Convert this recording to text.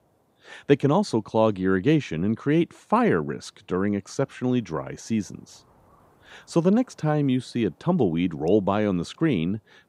They can also clog irrigation and create fire risk during exceptionally dry seasons. So the next time you see a tumbleweed roll by on the screen,